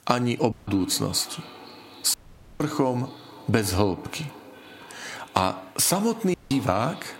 ani o budúcnosti. Sú povrchom bez hĺbky. A samotný divák